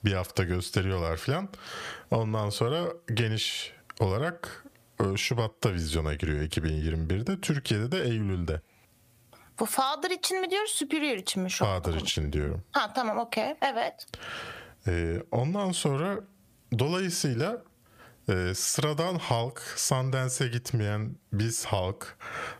bir hafta gösteriyorlar filan. Ondan sonra geniş olarak Şubat'ta vizyona giriyor 2021'de. Türkiye'de de Eylül'de. Bu Father için mi diyor, Superior için mi şu an? Okay. için diyorum. Ha tamam, okey. Evet. Ee, ondan sonra dolayısıyla sıradan halk Sundance'e gitmeyen biz halk